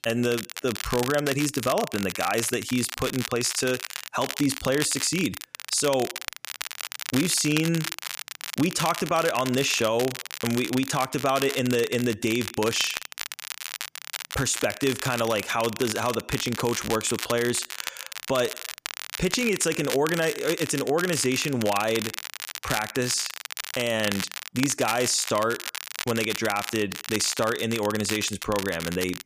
and the the program that he's developed and the guys that he's put in place to help these players succeed so we've seen we talked about it on this show and we we talked about it in the in the Dave Bush perspective kind of like how does how the pitching coach works with players but pitching, it's like an, organi- it's an organization-wide practice. And these guys start when they get drafted, they start in the organization's program and they